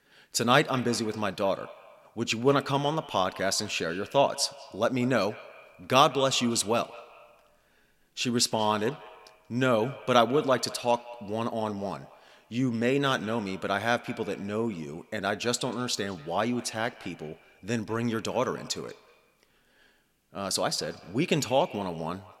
Tonight I'm busy with my daughter. Would you want to come on the podcast and share your thoughts? Let me know. God bless you as well. She responded, No, but I would like to talk one on one. You may not know me, but I have people that know you, and I just don't understand why you attack people. Then bring your daughter into it. Uh, so I said, We can talk one on one,